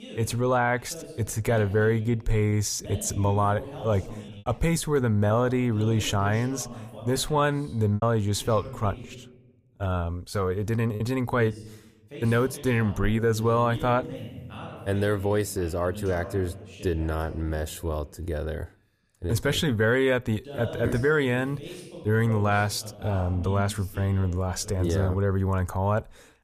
it's relaxed. It's got a very good pace. It's melodic, like a pace where the melody really shines. This one, the melody just felt crunched. Um, so it didn't. It didn't quite. The notes didn't breathe as well. I thought. And their voices, our two actors, did not mesh well together especially think. very at the, at the at the very end during the last um, the last refrain or the last stanza yeah. whatever you want to call it